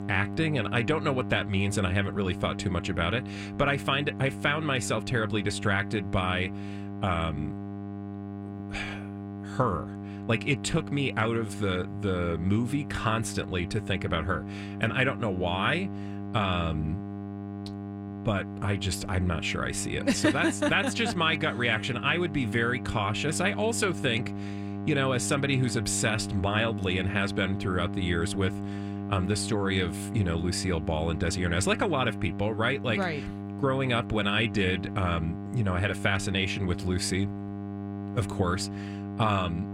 acting, and I don't know what that means, and I haven't really thought too much about it. But I find I found myself terribly distracted by. Um, her like it took me out of the the movie constantly to think about her, and I don't know why. Um, but I just I'm not sure I see it. So that's that's just my gut reaction. I would be very cautious. I also think, you know, as somebody who's obsessed mildly and has been throughout the years with um, the story of you know Lucille Ball and Desi Arnaz, like a lot of people, right? Like. Right growing up when i did um, you know i had a fascination with lucy of course um,